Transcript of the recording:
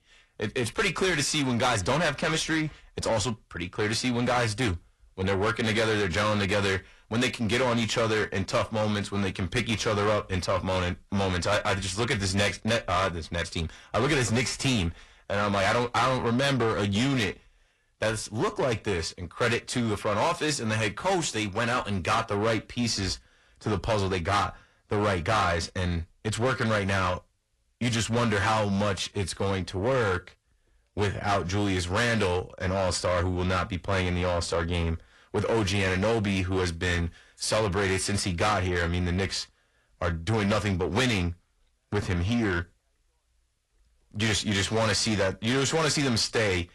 it, it's pretty clear to see when guys don't have chemistry it's also pretty clear to see when guys do when they're working together they're jelling together when they can get on each other in tough moments, when they can pick each other up in tough moment, moments. I, I just look at this next uh, this next team. I look at this next team and I'm like, I don't I don't remember a unit that's looked like this. And credit to the front office and the head coach, they went out and got the right pieces to the puzzle. They got the right guys, and it's working right now. You just wonder how much it's going to work without Julius Randall, an all-star who will not be playing in the all-star game. With OG Ananobi, who has been celebrated since he got here, I mean, the Knicks are doing nothing but winning with him here. You just, you just want to see that. You just want to see them stay